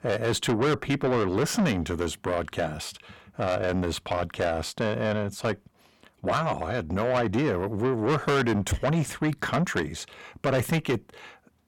as to where people are listening to this broadcast uh, and this podcast. And it's like, wow, I had no idea. We're, we're heard in 23 countries. But I think it,